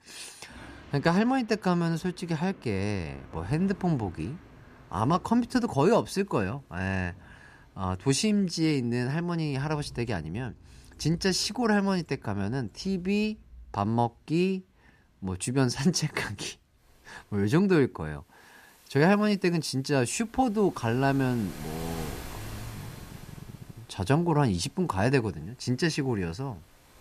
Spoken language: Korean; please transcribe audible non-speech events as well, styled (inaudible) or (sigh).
그러니까 할머니 댁 가면은 솔직히 할게뭐 핸드폰 보기 아마 컴퓨터도 거의 없을 거예요. 네. 어, 도심지에 있는 할머니 할아버지 댁이 아니면 진짜 시골 할머니 댁 가면은 TV, 밥 먹기, 뭐 주변 산책하기 (laughs) 뭐이 정도일 거예요. 저희 할머니 댁은 진짜 슈퍼도 가려면뭐 한 자전거로 한 20분 가야 되거든요. 진짜 시골이어서